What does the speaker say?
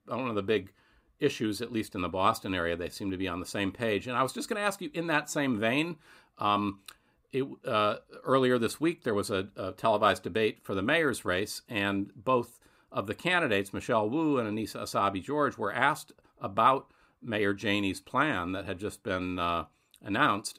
one of the big issues, at least in the Boston area, they seem to be on the same page. And I was just going to ask you, in that same vein, um, it, uh, earlier this week there was a, a televised debate for the mayor's race, and both. Of the candidates, Michelle Wu and Anissa Asabi George were asked about Mayor Janey's plan that had just been uh, announced,